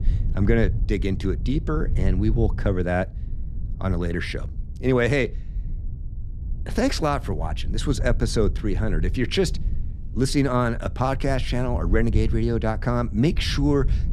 I'm going to dig into it deeper and we will cover that on a later show. Anyway, hey, thanks a lot for watching. This was episode 300. If you're just listening on a podcast channel or renegaderadio.com, make sure